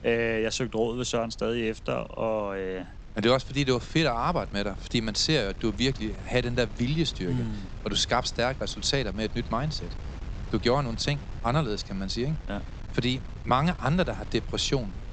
Æh, jeg søgte råd ved Søren stadig efter, og... Øh... Men det er også fordi, det var fedt at arbejde med dig, fordi man ser jo, at du virkelig havde den der viljestyrke, mm. og du skabte stærke resultater med et nyt mindset. Du gjorde nogle ting anderledes, kan man sige, ikke? Ja. Fordi mange andre, der har depression,